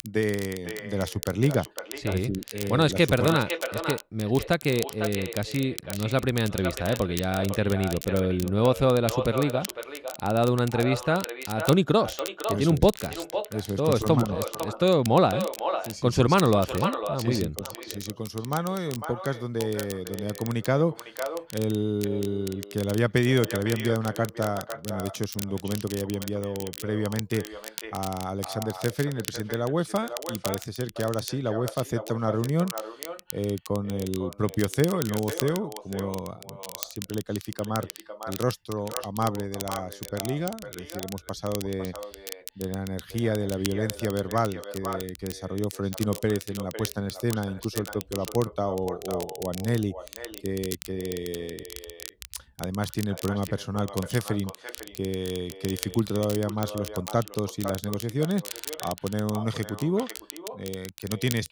de, de la Superliga. Sí. Es decir, eh, bueno, es que, Super... perdona, es que me gusta que eh, casi no es la primera entrevista, eh, porque ya ha intervenido. Pero el nuevo CEO de la Superliga ha dado una entrevista a Tony Cross, que Eso tiene es. un podcast. Eso es todo. Es esto, esto, esto mola, ¿eh? Sí, sí, con sí, su sí. hermano lo hace, ¿eh? Ah, sí, muy sí, bien. Con, sí, sí, con su hermano, un podcast donde, donde ha comunicado. El, el que le había pedido que le había enviado una carta. Bueno, de hecho, es un documento que ya había enviado previamente. A Alexander Zeferin, el presidente de la UEFA, y parece ser que ahora sí la UEFA acepta una reunión eh, con el propio CEO, el nuevo CEO, como siempre le califica Mar, el rostro amable de la Superliga. Es decir, hemos pasado de, de la energía, de la violencia verbal que, que desarrolló Florentino Pérez en la puesta en escena, incluso el propio Laporta o, o, o Anneli, que, que, que además tiene el problema personal con Zeferin. Que, que dificulta todavía más los contactos y las negociaciones, a poner un ejecutivo eh, que no tiene